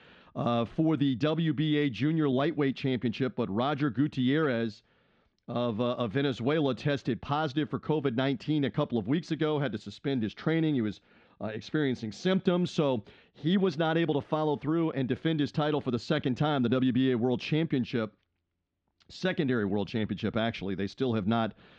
uh, for the WBA junior lightweight championship, but Roger Gutierrez of, uh, of Venezuela tested positive for COVID nineteen a couple of weeks ago. Had to suspend his training. He was uh, experiencing symptoms, so he was not able to follow through and defend his title for the second time, the WBA world championship secondary world championship actually they still have not